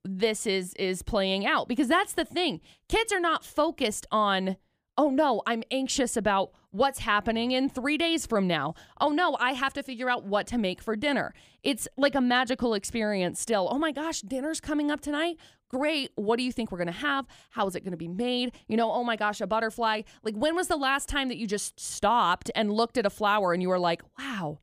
this is is playing out because that's the thing kids are not focused on oh no i'm anxious about what's happening in 3 days from now oh no i have to figure out what to make for dinner it's like a magical experience still oh my gosh dinner's coming up tonight great what do you think we're going to have how is it going to be made you know oh my gosh a butterfly like when was the last time that you just stopped and looked at a flower and you were like wow